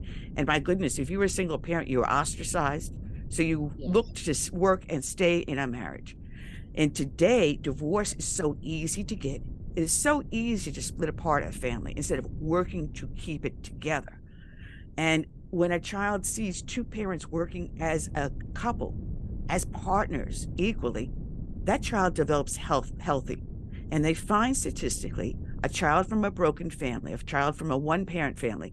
And my goodness, if you were a single parent, you were ostracized. So you yes. looked to work and stay in a marriage. And today, divorce is so easy to get. It is so easy to split apart a family instead of working to keep it together and when a child sees two parents working as a couple as partners equally that child develops health healthy and they find statistically a child from a broken family a child from a one parent family